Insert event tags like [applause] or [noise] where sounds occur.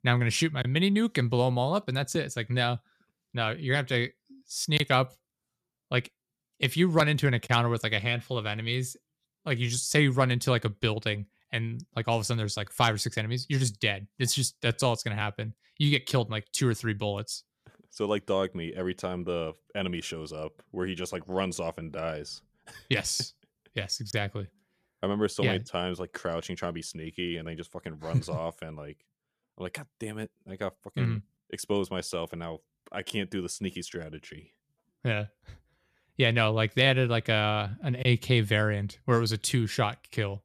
now I'm gonna shoot my mini nuke and blow them all up and that's it. It's like, no, no, you're gonna have to sneak up. Like if you run into an encounter with like a handful of enemies, like you just say you run into like a building and like all of a sudden there's like five or six enemies, you're just dead. It's just that's all that's gonna happen. You get killed in like two or three bullets. So, like dog me every time the enemy shows up where he just like runs off and dies. Yes, [laughs] yes, exactly. I remember so yeah. many times, like crouching, trying to be sneaky, and then just fucking runs [laughs] off. And like, I'm like, God damn it. I got fucking mm-hmm. exposed myself, and now I can't do the sneaky strategy. Yeah. Yeah. No, like they added like a, an AK variant where it was a two shot kill,